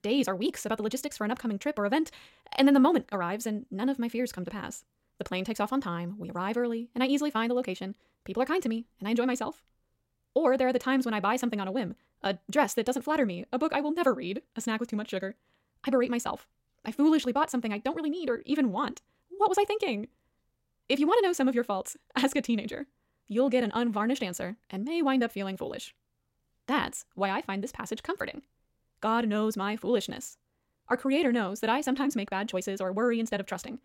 days or weeks about the logistics for an upcoming trip or event, and then the moment arrives and none of my fears come to pass. The plane takes off on time, we arrive early, and I easily find the location. People are kind to me, and I enjoy myself. Or there are the times when I buy something on a whim a dress that doesn't flatter me, a book I will never read, a snack with too much sugar. I berate myself. I foolishly bought something I don't really need or even want. What was I thinking? If you want to know some of your faults, ask a teenager. You'll get an unvarnished answer and may wind up feeling foolish. That's why I find this passage comforting. God knows my foolishness. Our Creator knows that I sometimes make bad choices or worry instead of trusting.